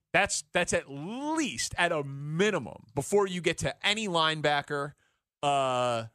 That's that's at least at a minimum before you get to any linebacker.